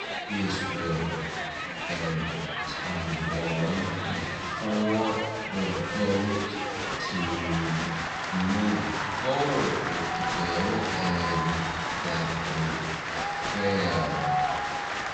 Israel, and Taiwan before the vote to move forward with the bill and that vote failed